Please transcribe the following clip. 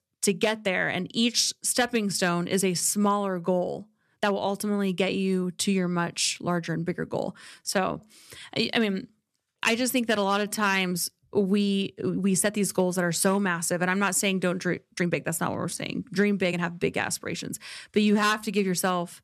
to get there and each stepping stone is a smaller goal that will ultimately get you to your much larger and bigger goal so i mean i just think that a lot of times we we set these goals that are so massive and i'm not saying don't dream big that's not what we're saying dream big and have big aspirations but you have to give yourself